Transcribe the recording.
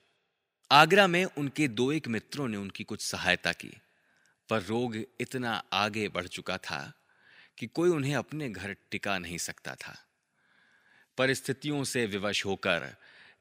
आगरा में उनके दो एक मित्रों ने उनकी कुछ सहायता की पर रोग इतना आगे बढ़ चुका था कि कोई उन्हें अपने घर टिका नहीं सकता था परिस्थितियों से विवश होकर